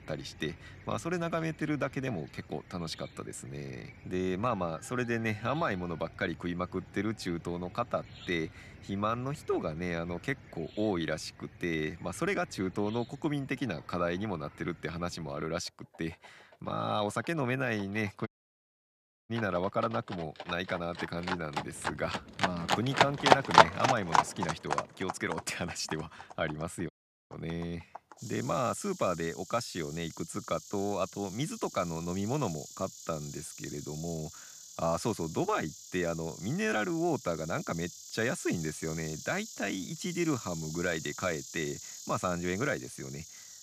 たりしてまあそれ眺めてるだけでも結構楽しかったですねでまあまあそれでね甘いものばっかり食いまくってる中東の方って肥満の人がねあの結構多いらしくて、まあ、それが中東の国民的な課題にもなってるって話もあるらしくてまあお酒飲めないね国なら分からなくもないかなって感じなんですがまあ国関係なくね甘いもの好きな人は気をつけろって話ではありますよねでまあスーパーでお菓子をねいくつかとあと水とかの飲み物も買ったんですけれどもあそうそうドバイってあのミネラルウォーターがなんかめっちゃ安いんですよねだいたい1デルハムぐらいで買えてまあ30円ぐらいですよね。